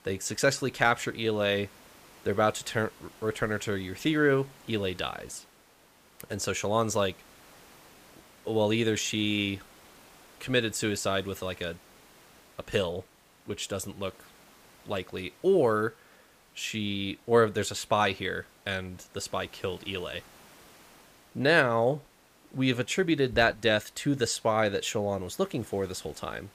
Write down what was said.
They successfully capture Elay. They're about to turn return her to Utheru. Elay dies, and so Shalon's like, "Well, either she committed suicide with like a a pill, which doesn't look likely, or she, or there's a spy here, and the spy killed Elay." Now we have attributed that death to the spy that Shalon was looking for this whole time